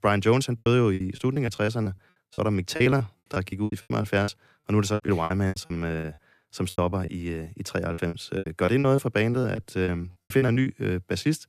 Brian Jones, han døde jo i slutningen af 60'erne. Så var der Mick Taylor, der gik ud i 75, og nu er det så Bill Wyman, som som stopper i, uh, i 93. Uh, gør det noget for bandet, at uh, de finder en ny uh, bassist,